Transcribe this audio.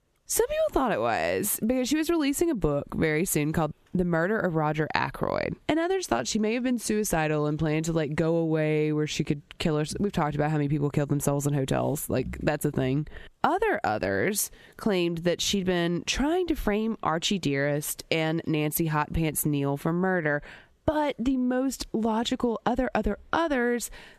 Some people thought it was because she was releasing a book very soon called the murder of Roger Aykroyd. And others thought she may have been suicidal and planned to, like, go away where she could kill her... We've talked about how many people killed themselves in hotels. Like, that's a thing. Other others claimed that she'd been trying to frame Archie Dearest and Nancy Hot Pants Neal for murder. But the most logical other other others